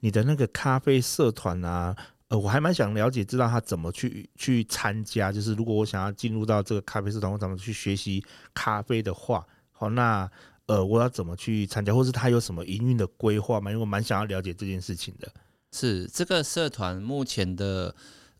你的那个咖啡社团啊，呃，我还蛮想了解，知道他怎么去去参加。就是如果我想要进入到这个咖啡社团，我怎么去学习咖啡的话，好，那呃，我要怎么去参加，或是他有什么营运的规划吗？因为我蛮想要了解这件事情的。是这个社团目前的。